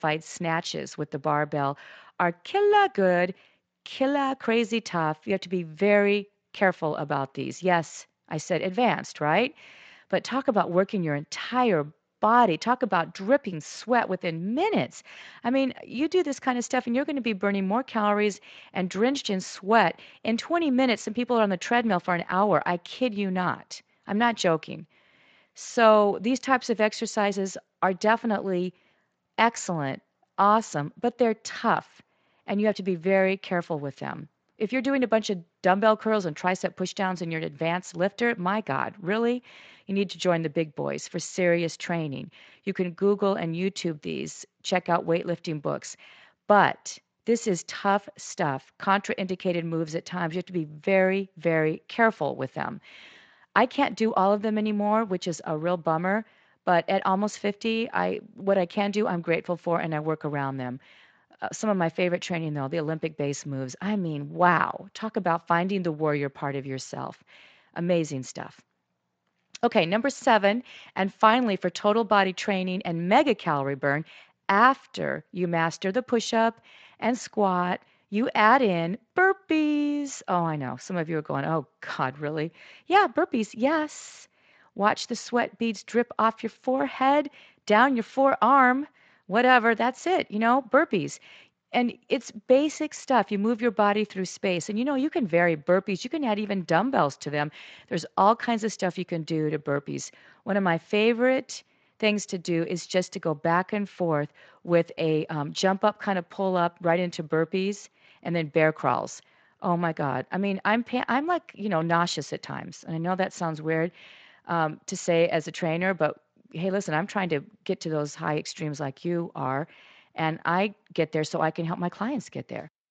snatches with the barbell are killer good, killer crazy tough. You have to be very careful about these. Yes, I said advanced, right? But talk about working your entire body body talk about dripping sweat within minutes. I mean, you do this kind of stuff and you're going to be burning more calories and drenched in sweat in 20 minutes and people are on the treadmill for an hour. I kid you not. I'm not joking. So, these types of exercises are definitely excellent, awesome, but they're tough and you have to be very careful with them. If you're doing a bunch of dumbbell curls and tricep pushdowns and you're an advanced lifter, my god, really you need to join the big boys for serious training. You can Google and YouTube these. Check out weightlifting books, but this is tough stuff. Contraindicated moves at times. You have to be very, very careful with them. I can't do all of them anymore, which is a real bummer. But at almost fifty, I what I can do, I'm grateful for, and I work around them. Uh, some of my favorite training, though, the Olympic base moves. I mean, wow! Talk about finding the warrior part of yourself. Amazing stuff. Okay, number seven. And finally, for total body training and mega calorie burn, after you master the push up and squat, you add in burpees. Oh, I know. Some of you are going, oh, God, really? Yeah, burpees, yes. Watch the sweat beads drip off your forehead, down your forearm, whatever. That's it, you know, burpees. And it's basic stuff. You move your body through space, and you know you can vary burpees. You can add even dumbbells to them. There's all kinds of stuff you can do to burpees. One of my favorite things to do is just to go back and forth with a um, jump up, kind of pull up right into burpees, and then bear crawls. Oh my God! I mean, I'm pan- I'm like you know nauseous at times, and I know that sounds weird um, to say as a trainer, but hey, listen, I'm trying to get to those high extremes like you are and i get there so i can help my clients get there